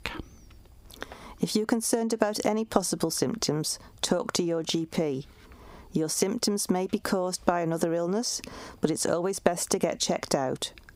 If you're concerned about any possible symptoms, talk to your GP. Your symptoms may be caused by another illness, but it's always best to get checked out.